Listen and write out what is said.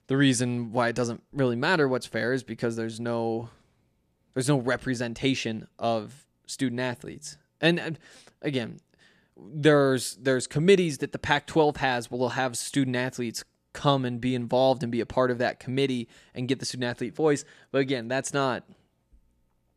the reason why it doesn't really matter what's fair is because there's no there's no representation of student athletes and, and again, there's there's committees that the Pac-12 has will have student athletes come and be involved and be a part of that committee and get the student athlete voice. But again, that's not